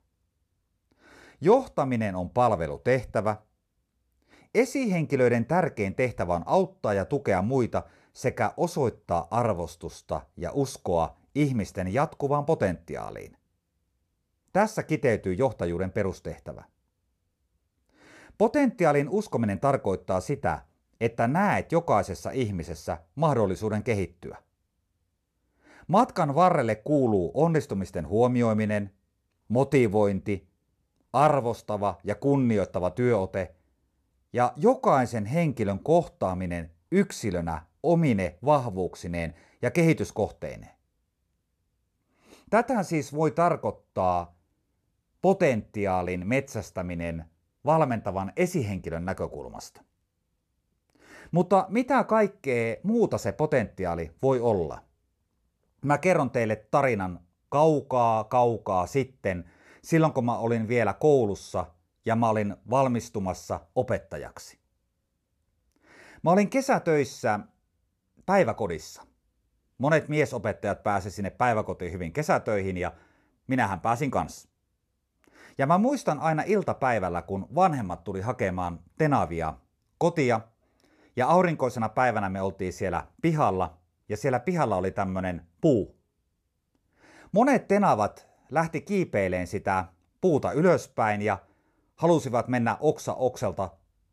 Johtaminen on palvelutehtävä. Esihenkilöiden tärkein tehtävä on auttaa ja tukea muita sekä osoittaa arvostusta ja uskoa ihmisten jatkuvaan potentiaaliin. Tässä kiteytyy johtajuuden perustehtävä. Potentiaalin uskominen tarkoittaa sitä, että näet jokaisessa ihmisessä mahdollisuuden kehittyä. Matkan varrelle kuuluu onnistumisten huomioiminen, motivointi, arvostava ja kunnioittava työote ja jokaisen henkilön kohtaaminen yksilönä, omine vahvuuksineen ja kehityskohteineen. Tätä siis voi tarkoittaa potentiaalin metsästäminen valmentavan esihenkilön näkökulmasta. Mutta mitä kaikkea muuta se potentiaali voi olla? Mä kerron teille tarinan kaukaa, kaukaa sitten, silloin kun mä olin vielä koulussa ja mä olin valmistumassa opettajaksi. Mä olin kesätöissä päiväkodissa. Monet miesopettajat pääsi sinne päiväkotiin hyvin kesätöihin ja minähän pääsin kanssa. Ja mä muistan aina iltapäivällä, kun vanhemmat tuli hakemaan tenavia kotia ja aurinkoisena päivänä me oltiin siellä pihalla ja siellä pihalla oli tämmöinen puu. Monet tenavat lähti kiipeileen sitä puuta ylöspäin ja halusivat mennä oksa okselta